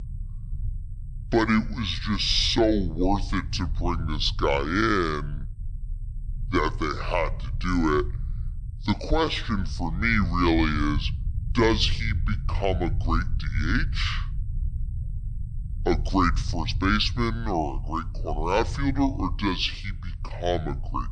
but it was just so worth it to bring this guy in that they had to do it. The question for me really is: does he become a great DH, a great first baseman, or a great corner outfielder, or does he become a